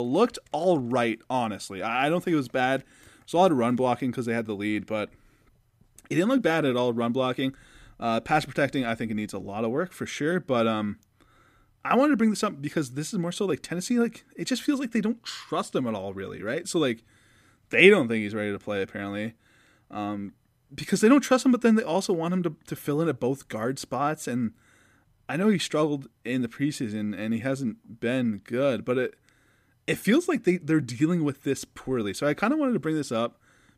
Looked alright, honestly. I don't think it was bad. It was a lot of run blocking because they had the lead, but it didn't look bad at all run blocking. Uh pass protecting, I think it needs a lot of work for sure. But um I wanted to bring this up because this is more so like Tennessee, like it just feels like they don't trust him at all, really, right? So like they don't think he's ready to play, apparently. Um because they don't trust him, but then they also want him to to fill in at both guard spots and I know he struggled in the preseason and he hasn't been good, but it it feels like they are dealing with this poorly. So I kind of wanted to bring this up